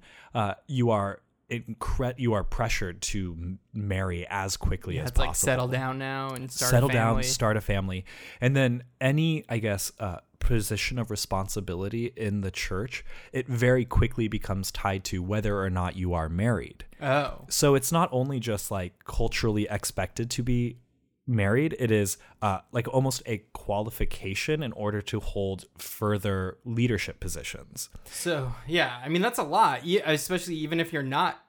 uh, you are incre- you are pressured to m- marry as quickly yeah, as possible. Like settle down now and start settle a family. down, start a family. And then any, I guess. Uh, position of responsibility in the church it very quickly becomes tied to whether or not you are married. Oh. So it's not only just like culturally expected to be married, it is uh like almost a qualification in order to hold further leadership positions. So, yeah, I mean that's a lot. Especially even if you're not